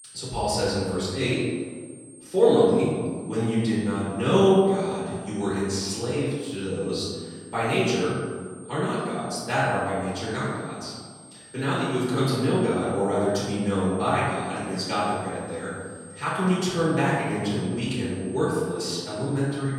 So, Paul says in verse 8, formerly, when you did not know God, you were enslaved to those by nature are not gods, that are by nature not gods but now that you have come to know god or rather to be known by god he gives god the credit there how can you turn back again to the weak and worthless elementary